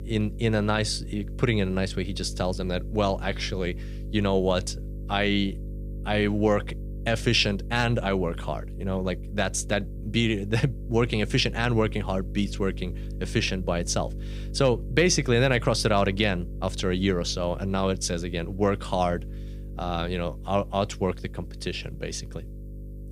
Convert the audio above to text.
In, in a nice putting it in a nice way he just tells them that well actually you know what i i work efficient and i work hard you know like that's that be that working efficient and working hard beats working efficient by itself so basically and then i crossed it out again after a year or so and now it says again work hard uh you know out, outwork the competition basically